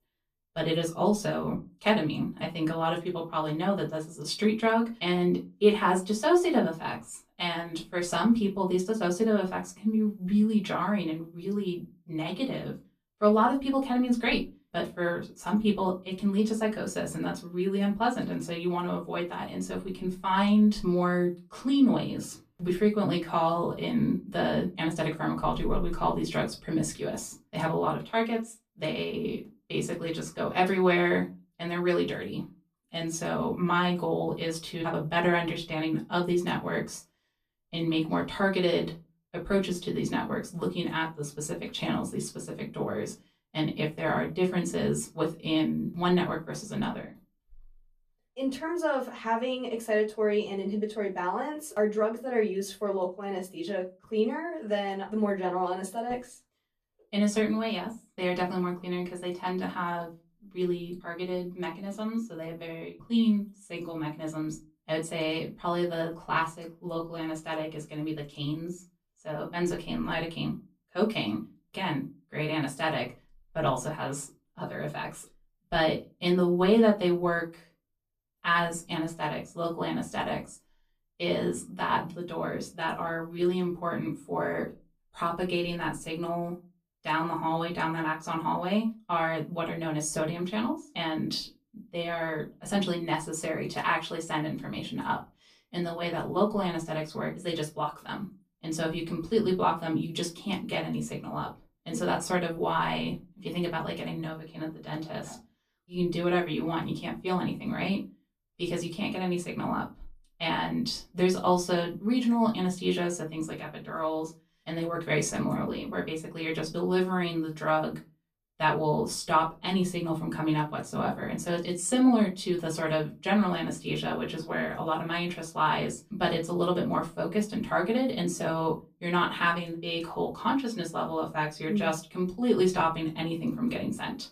but it is also Ketamine. I think a lot of people probably know that this is a street drug and it has dissociative effects. And for some people, these dissociative effects can be really jarring and really negative. For a lot of people, ketamine is great, but for some people, it can lead to psychosis and that's really unpleasant. And so you want to avoid that. And so if we can find more clean ways, we frequently call in the anesthetic pharmacology world, we call these drugs promiscuous. They have a lot of targets, they basically just go everywhere. And they're really dirty. And so, my goal is to have a better understanding of these networks and make more targeted approaches to these networks, looking at the specific channels, these specific doors, and if there are differences within one network versus another. In terms of having excitatory and inhibitory balance, are drugs that are used for local anesthesia cleaner than the more general anesthetics? In a certain way, yes. They are definitely more cleaner because they tend to have really targeted mechanisms so they have very clean single mechanisms i would say probably the classic local anesthetic is going to be the canes so benzocaine lidocaine cocaine again great anesthetic but also has other effects but in the way that they work as anesthetics local anesthetics is that the doors that are really important for propagating that signal down the hallway, down that axon hallway, are what are known as sodium channels. And they are essentially necessary to actually send information up. And the way that local anesthetics work is they just block them. And so if you completely block them, you just can't get any signal up. And so that's sort of why if you think about like getting Novocaine at the dentist, you can do whatever you want and you can't feel anything, right? Because you can't get any signal up. And there's also regional anesthesia, so things like epidurals and they work very similarly where basically you're just delivering the drug that will stop any signal from coming up whatsoever and so it's similar to the sort of general anesthesia which is where a lot of my interest lies but it's a little bit more focused and targeted and so you're not having big whole consciousness level effects you're mm-hmm. just completely stopping anything from getting sent